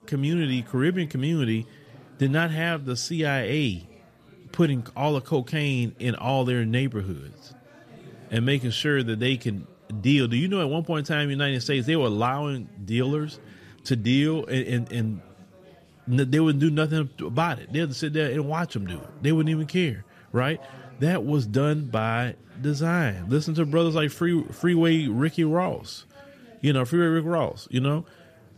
community Caribbean community. Did not have the CIA putting all the cocaine in all their neighborhoods and making sure that they can deal. Do you know at one point in time, in the United States, they were allowing dealers to deal and, and, and they wouldn't do nothing about it? they would sit there and watch them do it. They wouldn't even care, right? That was done by design. Listen to brothers like Free, Freeway Ricky Ross, you know, Freeway Rick Ross, you know.